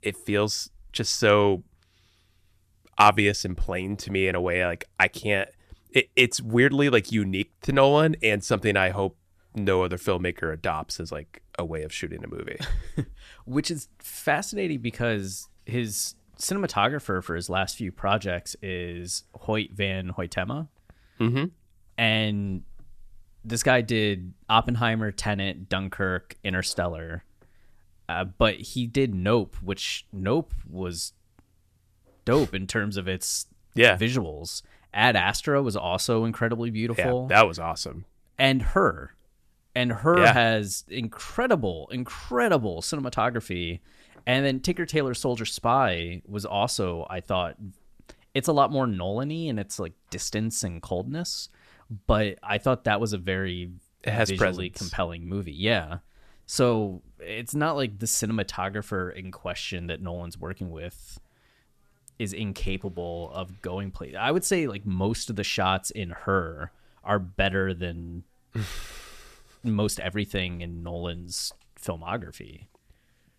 It feels just so obvious and plain to me in a way. Like I can't. It, it's weirdly like unique to Nolan and something I hope no other filmmaker adopts as like a way of shooting a movie. Which is fascinating because his cinematographer for his last few projects is Hoyt Van Hoytema, mm-hmm. and this guy did Oppenheimer, Tenet, Dunkirk, Interstellar, uh, but he did Nope, which Nope was dope in terms of its yeah. visuals. Ad Astra was also incredibly beautiful. Yeah, that was awesome. And her. And her yeah. has incredible, incredible cinematography. And then Tinker Taylor Soldier Spy was also, I thought, it's a lot more Nolan-y and it's like distance and coldness. But I thought that was a very, has visually presence. compelling movie. Yeah. So it's not like the cinematographer in question that Nolan's working with is incapable of going play. I would say, like, most of the shots in her are better than most everything in Nolan's filmography.